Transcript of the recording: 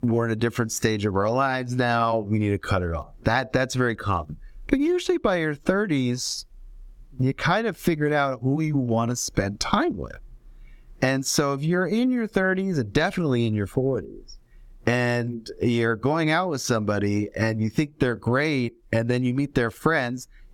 we're in a different stage of our lives now we need to cut it off that that's very common but usually by your 30s you kind of figured out who you want to spend time with and so if you're in your 30s and definitely in your 40s and you're going out with somebody and you think they're great and then you meet their friends,